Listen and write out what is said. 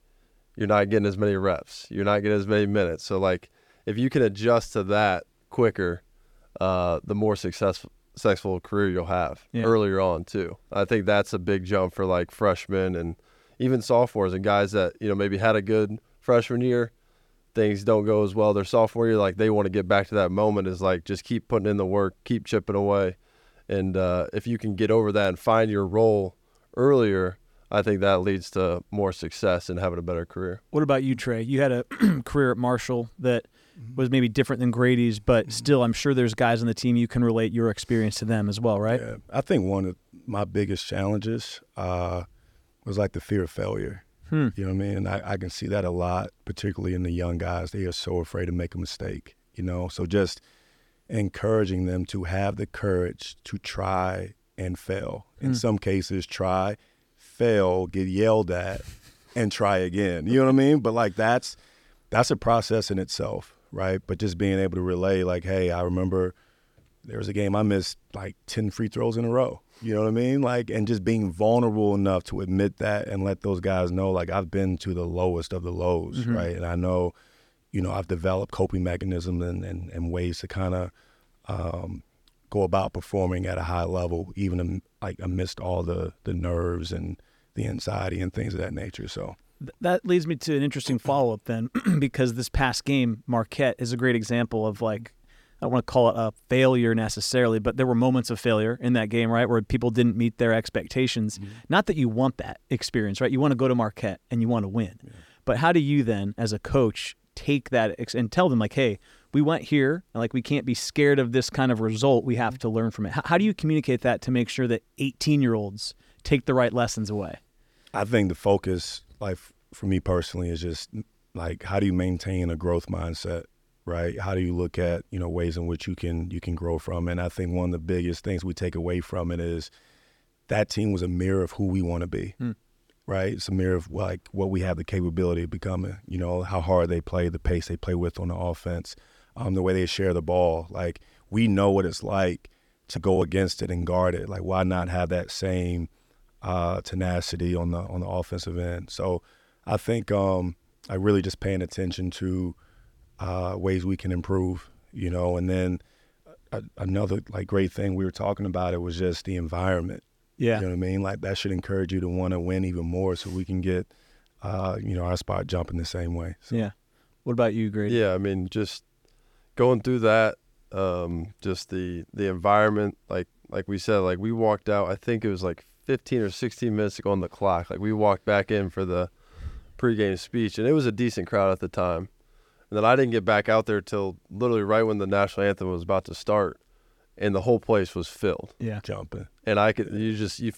you're not getting as many reps. You're not getting as many minutes. So like if you can adjust to that quicker, uh, the more successful successful career you'll have yeah. earlier on too. I think that's a big jump for like freshmen and even sophomores and guys that, you know, maybe had a good freshman year, things don't go as well. Their sophomore year, like they want to get back to that moment is like just keep putting in the work, keep chipping away. And uh, if you can get over that and find your role earlier, I think that leads to more success and having a better career. What about you, Trey? You had a career at Marshall that mm-hmm. was maybe different than Grady's, but still, I'm sure there's guys on the team you can relate your experience to them as well, right? Yeah. I think one of my biggest challenges uh, was like the fear of failure. Hmm. You know what I mean? And I, I can see that a lot, particularly in the young guys. They are so afraid to make a mistake, you know? So just. Encouraging them to have the courage to try and fail mm-hmm. in some cases, try, fail, get yelled at, and try again, you mm-hmm. know what I mean? But like, that's that's a process in itself, right? But just being able to relay, like, hey, I remember there was a game I missed like 10 free throws in a row, you know what I mean? Like, and just being vulnerable enough to admit that and let those guys know, like, I've been to the lowest of the lows, mm-hmm. right? And I know you know, i've developed coping mechanisms and, and, and ways to kind of um, go about performing at a high level, even in, like amidst all the, the nerves and the anxiety and things of that nature. so Th- that leads me to an interesting follow-up then, because this past game, marquette, is a great example of, like, i don't want to call it a failure necessarily, but there were moments of failure in that game, right, where people didn't meet their expectations. Mm-hmm. not that you want that experience, right? you want to go to marquette and you want to win. Yeah. but how do you, then, as a coach, take that and tell them like hey we went here and like we can't be scared of this kind of result we have to learn from it how do you communicate that to make sure that 18 year olds take the right lessons away i think the focus like for me personally is just like how do you maintain a growth mindset right how do you look at you know ways in which you can you can grow from and i think one of the biggest things we take away from it is that team was a mirror of who we want to be mm. Right, it's a mirror of like what we have the capability of becoming. You know how hard they play, the pace they play with on the offense, um, the way they share the ball. Like we know what it's like to go against it and guard it. Like why not have that same uh, tenacity on the on the offensive end? So I think um I really just paying attention to uh, ways we can improve. You know, and then another like great thing we were talking about it was just the environment. Yeah, you know what I mean. Like that should encourage you to want to win even more, so we can get, uh, you know, our spot jumping the same way. So. Yeah. What about you, Green? Yeah, I mean, just going through that, um, just the the environment, like like we said, like we walked out, I think it was like fifteen or sixteen minutes ago on the clock. Like we walked back in for the pregame speech, and it was a decent crowd at the time. And then I didn't get back out there till literally right when the national anthem was about to start. And the whole place was filled. Yeah, jumping. And I could you just you